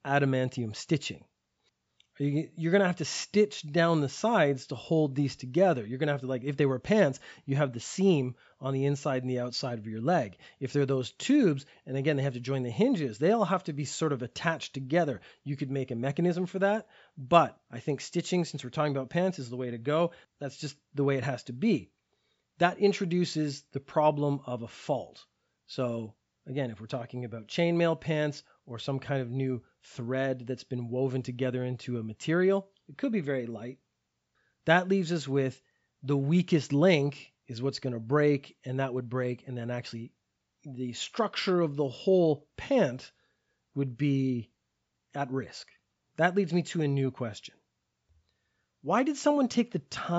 Adamantium stitching. You're going to have to stitch down the sides to hold these together. You're going to have to, like, if they were pants, you have the seam on the inside and the outside of your leg. If they're those tubes, and again, they have to join the hinges, they all have to be sort of attached together. You could make a mechanism for that, but I think stitching, since we're talking about pants, is the way to go. That's just the way it has to be. That introduces the problem of a fault. So. Again, if we're talking about chainmail pants or some kind of new thread that's been woven together into a material, it could be very light. That leaves us with the weakest link is what's going to break, and that would break, and then actually the structure of the whole pant would be at risk. That leads me to a new question Why did someone take the